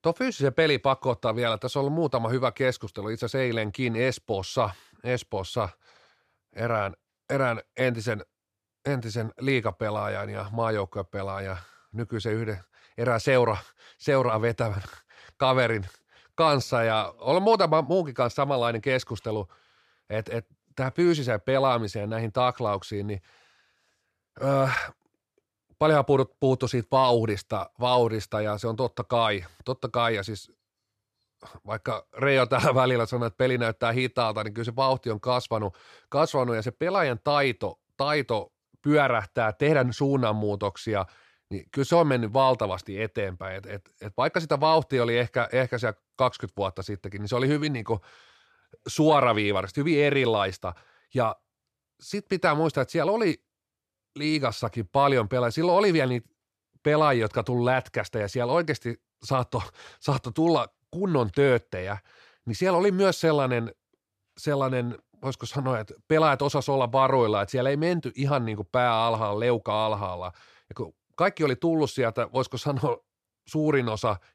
Tuo fyysisen peli pakottaa vielä, tässä on ollut muutama hyvä keskustelu, itse asiassa eilenkin Espoossa, Espoossa erään, erään entisen entisen liikapelaajan ja maajoukkojen ja nykyisen yhden erään seura, seuraa vetävän kaverin kanssa ja olen muutama muunkin kanssa samanlainen keskustelu, että, että tähän fyysiseen pelaamiseen näihin taklauksiin, niin äh, paljon on puhuttu siitä vauhdista, vauhdista ja se on totta kai, totta kai. ja siis vaikka Reijo tällä välillä sanoo, että peli näyttää hitaalta, niin kyllä se vauhti on kasvanut, kasvanut ja se pelaajan taito, taito pyörähtää, tehdä suunnanmuutoksia, niin kyllä se on mennyt valtavasti eteenpäin. Et, et, et, vaikka sitä vauhtia oli ehkä, ehkä siellä 20 vuotta sittenkin, niin se oli hyvin niin suoraviivarista, hyvin erilaista. Ja sitten pitää muistaa, että siellä oli liigassakin paljon pelaajia. Silloin oli vielä niitä pelaajia, jotka tuli lätkästä ja siellä oikeasti saatto, saatto tulla kunnon tööttejä. Niin siellä oli myös sellainen, sellainen Voisiko sanoa, että pelaajat osas olla varoilla, että siellä ei menty ihan niin kuin pää alhaalla, leuka alhaalla. Ja kun kaikki oli tullut sieltä, voisiko sanoa, suurin osa,